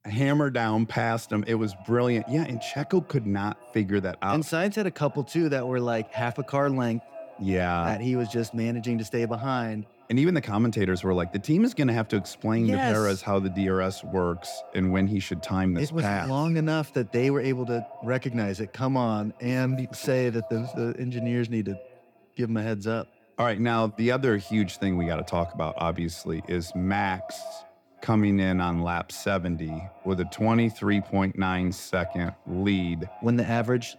hammer down past him it was brilliant yeah and checo could not figure that out and Science had a couple too that were like half a car length yeah that he was just managing to stay behind and even the commentators were like the team is going to have to explain yes. to Perez how the drs works and when he should time this it was path. was long enough that they were able to recognize it come on and say that the, the engineers need to give him a heads up all right now the other huge thing we got to talk about obviously is max Coming in on lap 70 with a 23.9 second lead. When the average